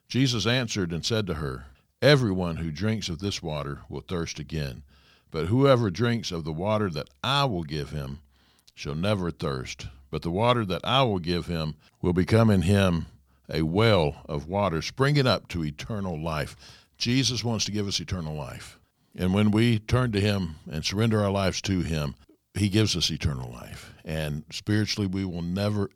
Jesus answered and said to her, Everyone who drinks of this water will thirst again. But whoever drinks of the water that I will give him shall never thirst. But the water that I will give him will become in him a well of water springing up to eternal life. Jesus wants to give us eternal life. And when we turn to him and surrender our lives to him, he gives us eternal life and spiritually we will never